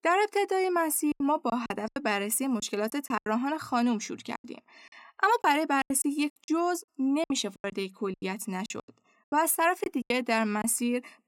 در ابتدای مسیر ما با هدف بررسی مشکلات طراحان خانوم شروع کردیم اما برای بررسی یک جزء نمیشه وارد کلیت نشد و از طرف دیگه در مسیر